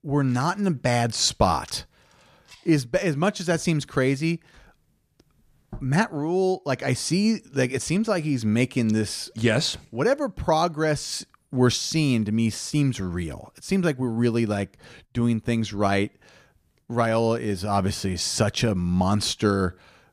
we're not in a bad spot. Is as much as that seems crazy. Matt Rule, like I see, like it seems like he's making this yes whatever progress we're seeing to me seems real it seems like we're really like doing things right riall is obviously such a monster